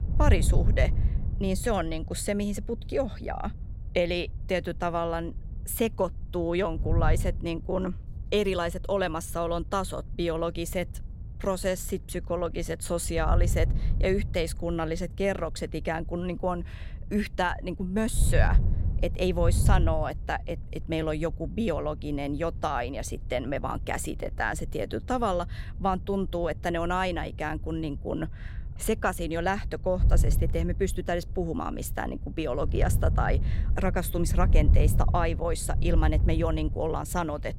parisuhde, niin se on niin se, mihin se putki ohjaa. Eli tietyllä tavalla sekoittuu jonkunlaiset niin kuin, erilaiset olemassaolon tasot, biologiset prosessit, psykologiset, sosiaaliset ja yhteiskunnalliset kerrokset ikään kuin, niin kuin on yhtä niin kuin, mössöä. Että ei voi sanoa, että et, et meillä on joku biologinen jotain ja sitten me vaan käsitetään se tietyllä tavalla, vaan tuntuu, että ne on aina ikään kuin... Niin kuin Sekaisin jo lähtökohtaisesti, että me pystytä edes puhumaan mistään niin kuin biologiasta tai rakastumisrakenteista aivoissa ilman, että me jo niin kuin ollaan